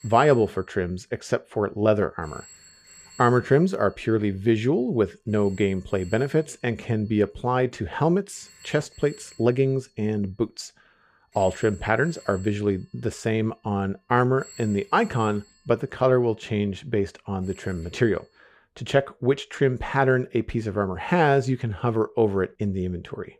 viable for trims except for leather armor armor trims are purely visual with no gameplay benefits and can be applied to helmets chest plates leggings and boots all trim patterns are visually the same on armor in the icon but the color will change based on the trim material to check which trim pattern a piece of armor has you can hover over it in the inventory